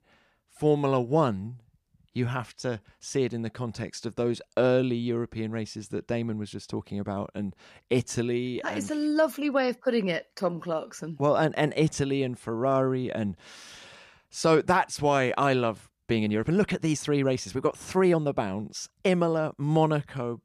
Formula One, you have to see it in the context of those early European races that Damon was just talking about and Italy. That and, is a lovely way of putting it, Tom Clarkson. Well, and, and Italy and Ferrari and So that's why I love being in Europe. And look at these three races. We've got three on the bounce. Imola, Monaco,